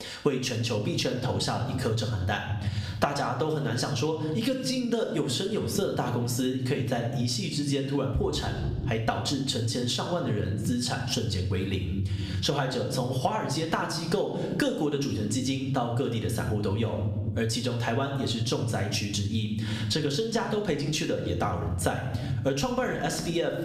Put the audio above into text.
，为全球币圈投下了一颗震撼弹。大家都很难想说，一个经营的有声有色的大公司，可以在一夕之间突然破产，还导致成千上万的人资产瞬间归零。受害者从华尔街大机构、各国的主权基金到各地的散户都有。而其中，台湾也是重灾区之一。这个身家都赔进去的也大有人在。而创办人 S B F